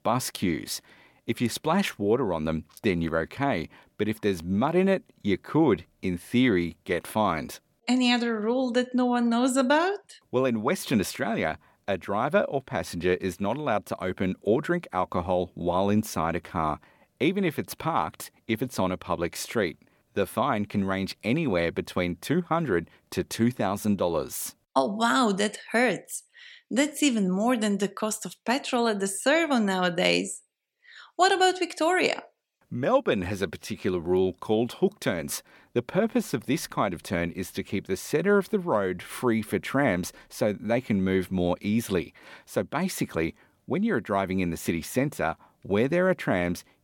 bus queues. If you splash water on them, then you're okay. But if there's mud in it, you could, in theory, get fined. Any other rule that no one knows about? Well, in Western Australia, a driver or passenger is not allowed to open or drink alcohol while inside a car, even if it's parked if it's on a public street. The fine can range anywhere between $200 to $2000. Oh wow, that hurts. That's even more than the cost of petrol at the servo nowadays. What about Victoria? Melbourne has a particular rule called hook turns. The purpose of this kind of turn is to keep the centre of the road free for trams so that they can move more easily. So basically, when you're driving in the city centre, where there are trams,